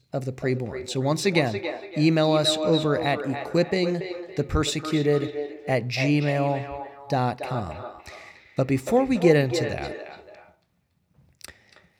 of the preborn. So, once again, email us over at equippingthepersecuted at gmail.com. But before we get into that,